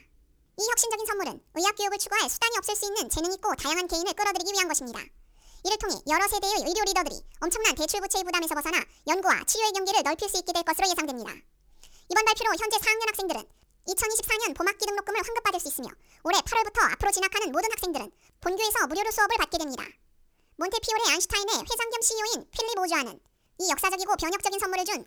이 혁신적인 선물은 의학 교육을 추구할 수단이 없을 수 있는 재능 있고 다양한 개인을 끌어들이기 위한 것입니다. 이를 통해 여러 세대의 의료 리더들이 엄청난 대출부채의 부담에서 벗어나 연구와 치료의 경계를 넓힐 수 있게 될 것으로 예상됩니다. 이번 발표로 현재 4학년 학생들은 2024년 봄학기 등록금을 환급받을 수 있으며 올해 8월부터 앞으로 진학하는 모든 학생들은 본교에서 무료로 수업을 받게 됩니다. 몬테피올의 안슈타인의 회장 겸 CEO인 필립 오주아는 이 역사적이고 변혁적인 선물을 준